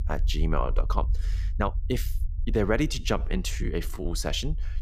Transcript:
at gmail.com. Now, if they're ready to jump into a full session,